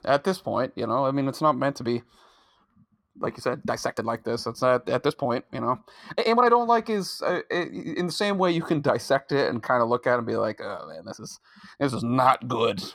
At this point, you know, I mean, it's not meant to be, like you said, dissected like this. It's not at this point, you know. And, and what I don't like is uh, in the same way you can dissect it and kind of look at it and be like, oh man, this is, this is not good.